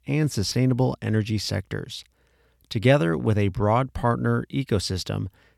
and sustainable energy sectors. Together with a broad partner ecosystem,